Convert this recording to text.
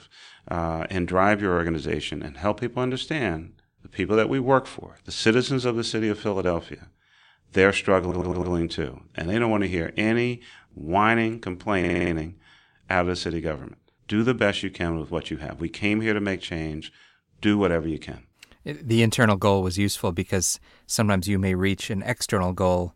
uh, and drive your organization and help people understand the people that we work for, the citizens of the city of Philadelphia, they're struggling too. And they don't want to hear any whining, complaining out of the city government do the best you can with what you have we came here to make change do whatever you can the internal goal was useful because sometimes you may reach an external goal